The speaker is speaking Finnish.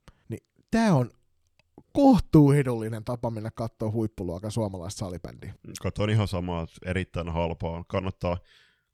niin tämä on kohtuu edullinen tapa mennä katsoa huippuluokan suomalaista salibändiä. Kato on ihan samaa, erittäin halpaa. Kannattaa,